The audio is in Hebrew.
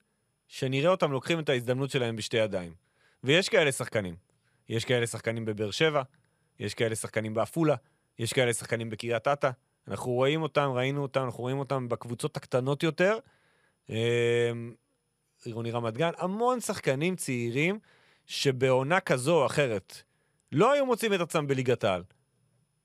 שנראה אותם לוקחים את ההזדמנות שלהם בשתי ידיים. ויש כאלה שחקנים. יש כאלה שחקנים בבאר שבע, יש כאלה שחקנים בעפולה, יש כאלה שחקנים בקריית אתא. אנחנו רואים אותם, ראינו אותם, אנחנו רואים אותם בקבוצות הקטנות יותר. עירוני רמת גן, המון שחקנים צעירים שבעונה כזו או אחרת לא היו מוצאים את עצמם בליגת העל.